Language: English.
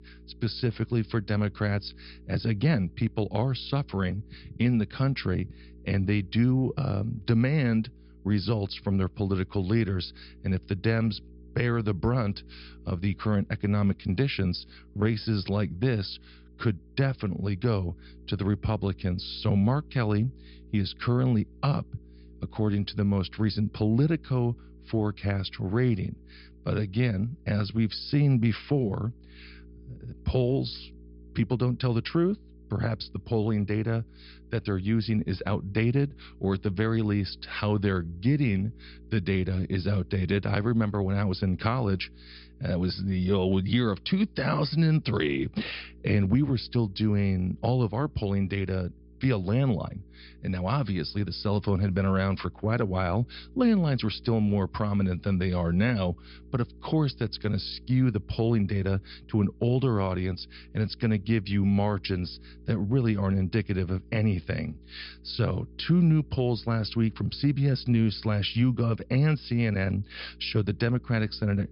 specifically for democrats, as again people are suffering in the country, and they do um, demand, Results from their political leaders. And if the Dems bear the brunt of the current economic conditions, races like this could definitely go to the Republicans. So, Mark Kelly, he is currently up according to the most recent Politico forecast rating. But again, as we've seen before, polls, people don't tell the truth. Perhaps the polling data that they're using is outdated, or at the very least, how they're getting the data is outdated. I remember when I was in college, that was the old year of 2003, and we were still doing all of our polling data a landline and now obviously the cell phone had been around for quite a while landlines were still more prominent than they are now but of course that's going to skew the polling data to an older audience and it's going to give you margins that really aren't indicative of anything so two new polls last week from cbs news slash ugov and cnn showed that democratic Sen-